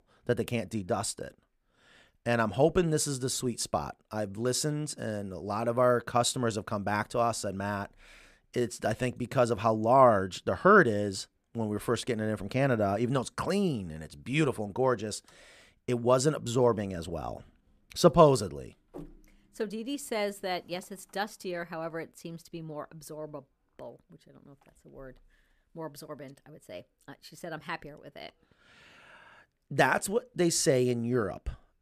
that they can't de dust it and i'm hoping this is the sweet spot i've listened and a lot of our customers have come back to us and matt it's i think because of how large the herd is when we were first getting it in from canada even though it's clean and it's beautiful and gorgeous it wasn't absorbing as well supposedly so dd says that yes it's dustier however it seems to be more absorbable which I don't know if that's a word. More absorbent, I would say. She said I'm happier with it. That's what they say in Europe.